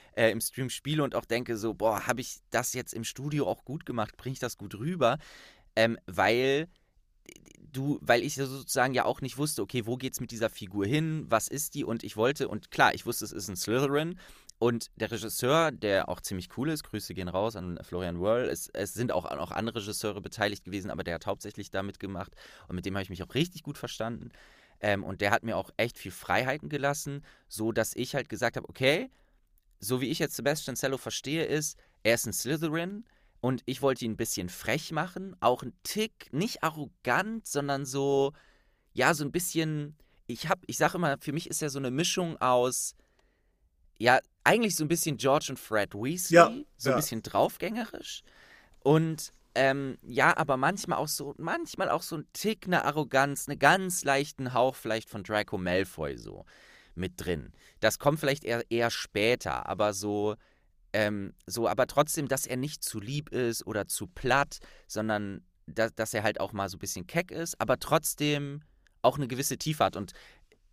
äh, im Stream spiele und auch denke so, boah, habe ich das jetzt im Studio auch gut gemacht, bringe ich das gut rüber, ähm, weil... Du, weil ich sozusagen ja auch nicht wusste, okay, wo geht es mit dieser Figur hin, was ist die? Und ich wollte, und klar, ich wusste, es ist ein Slytherin. Und der Regisseur, der auch ziemlich cool ist, grüße gehen raus an Florian Whirl. Es, es sind auch, auch andere Regisseure beteiligt gewesen, aber der hat hauptsächlich da mitgemacht. Und mit dem habe ich mich auch richtig gut verstanden. Ähm, und der hat mir auch echt viel Freiheiten gelassen, so dass ich halt gesagt habe, okay, so wie ich jetzt Sebastian Cello verstehe, ist, er ist ein Slytherin. Und ich wollte ihn ein bisschen frech machen, auch ein Tick, nicht arrogant, sondern so, ja, so ein bisschen. Ich habe ich sag immer, für mich ist ja so eine Mischung aus, ja, eigentlich so ein bisschen George und Fred Weasley. Ja, so ja. ein bisschen draufgängerisch. Und ähm, ja, aber manchmal auch so, manchmal auch so ein Tick, eine Arroganz, einen ganz leichten Hauch, vielleicht von Draco Malfoy so mit drin. Das kommt vielleicht eher, eher später, aber so. Ähm, so Aber trotzdem, dass er nicht zu lieb ist oder zu platt, sondern da, dass er halt auch mal so ein bisschen keck ist, aber trotzdem auch eine gewisse Tiefe hat. Und,